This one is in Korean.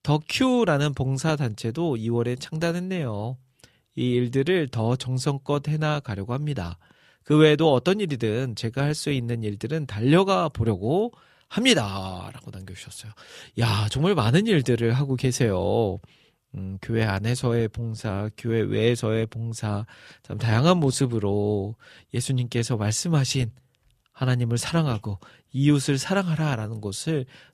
더 큐라는 봉사 단체도 2월에 창단했네요. 이 일들을 더 정성껏 해나가려고 합니다. 그 외에도 어떤 일이든 제가 할수 있는 일들은 달려가 보려고 합니다. 라고 남겨주셨어요. 이야, 정말 많은 일들을 하고 계세요. 음, 교회 안에서의 봉사, 교회 외에서의 봉사, 참 다양한 모습으로 예수님께서 말씀하신 하나님을 사랑하고 이웃을 사랑하라라는 것을